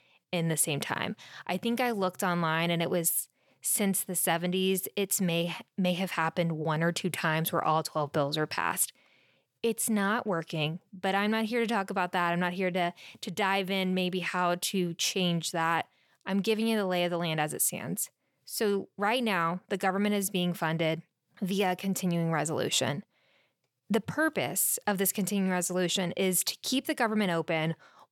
in the same time. I think I looked online and it was since the 70s. It may may have happened one or two times where all 12 bills are passed. It's not working, but I'm not here to talk about that. I'm not here to, to dive in, maybe how to change that. I'm giving you the lay of the land as it stands. So, right now, the government is being funded via a continuing resolution. The purpose of this continuing resolution is to keep the government open